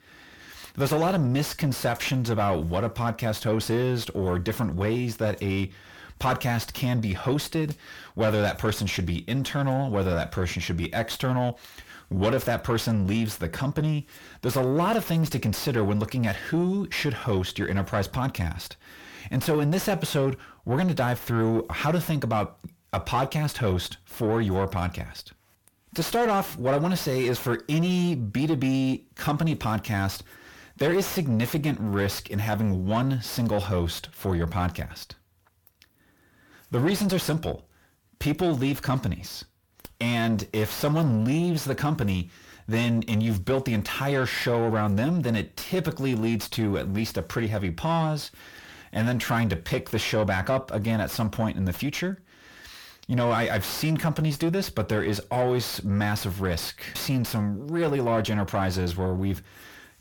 There's a lot of misconceptions about what a podcast host is or different ways that a Podcast can be hosted, whether that person should be internal, whether that person should be external. What if that person leaves the company? There's a lot of things to consider when looking at who should host your enterprise podcast. And so in this episode, we're going to dive through how to think about a podcast host for your podcast. To start off, what I want to say is for any B2B company podcast, there is significant risk in having one single host for your podcast. The reasons are simple. People leave companies. And if someone leaves the company then and you've built the entire show around them, then it typically leads to at least a pretty heavy pause and then trying to pick the show back up again at some point in the future. You know, I, I've seen companies do this, but there is always massive risk. I've seen some really large enterprises where we've